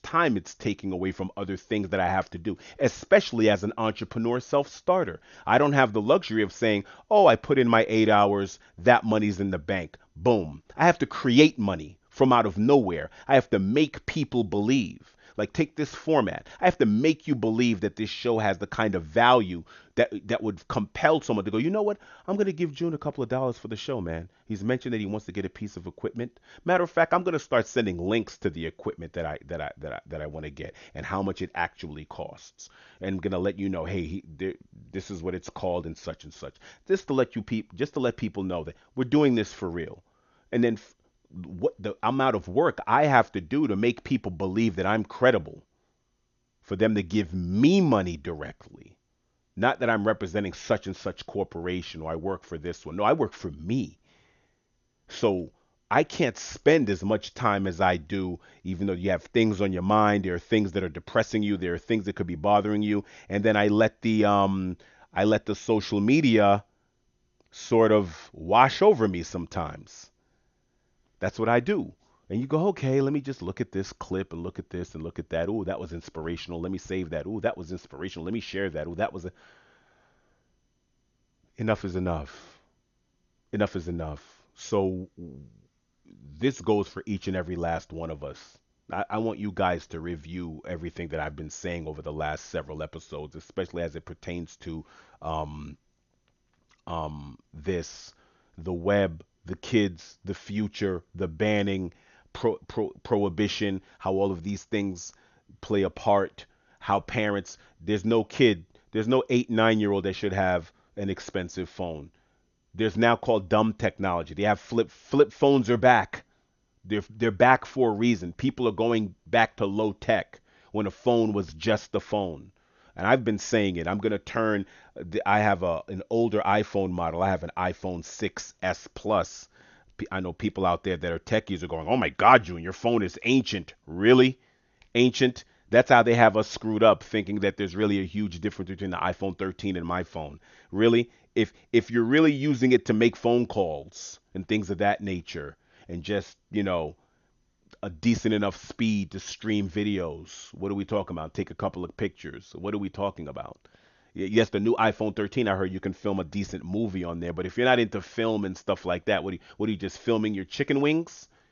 time it's taking away from other things that I have to do, especially as an entrepreneur self starter. I don't have the luxury of saying, oh, I put in my eight hours, that money's in the bank, boom. I have to create money from out of nowhere, I have to make people believe like take this format. I have to make you believe that this show has the kind of value that that would compel someone to go, "You know what? I'm going to give June a couple of dollars for the show, man." He's mentioned that he wants to get a piece of equipment. Matter of fact, I'm going to start sending links to the equipment that I that I that I, I want to get and how much it actually costs. And I'm going to let you know, "Hey, he, this is what it's called and such and such." Just to let you people just to let people know that we're doing this for real. And then f- what the amount of work i have to do to make people believe that i'm credible for them to give me money directly not that i'm representing such and such corporation or i work for this one no i work for me so i can't spend as much time as i do even though you have things on your mind there are things that are depressing you there are things that could be bothering you and then i let the um i let the social media sort of wash over me sometimes that's what I do, and you go, okay. Let me just look at this clip, and look at this, and look at that. Oh, that was inspirational. Let me save that. Oh, that was inspirational. Let me share that. Ooh, that was a... enough is enough. Enough is enough. So, this goes for each and every last one of us. I, I want you guys to review everything that I've been saying over the last several episodes, especially as it pertains to um, um, this, the web the kids the future the banning pro- pro- prohibition how all of these things play a part how parents there's no kid there's no 8 9 year old that should have an expensive phone there's now called dumb technology they have flip flip phones are back they're, they're back for a reason people are going back to low tech when a phone was just the phone and i've been saying it i'm going to turn I have a an older iPhone model. I have an iPhone 6s plus. P- I know people out there that are techies are going, "Oh my god, you and your phone is ancient." Really? Ancient? That's how they have us screwed up thinking that there's really a huge difference between the iPhone 13 and my phone. Really? If if you're really using it to make phone calls and things of that nature and just, you know, a decent enough speed to stream videos, what are we talking about? Take a couple of pictures. What are we talking about? yes the new iphone 13 i heard you can film a decent movie on there but if you're not into film and stuff like that what are, you, what are you just filming your chicken wings